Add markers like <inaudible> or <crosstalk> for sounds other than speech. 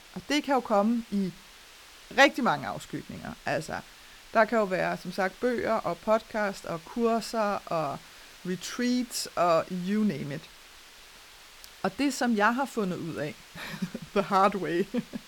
Og det kan jo komme i rigtig mange afskygninger. Altså, der kan jo være, som sagt, bøger og podcast og kurser og retreats og you name it. Og det, som jeg har fundet ud af, <laughs> the hard way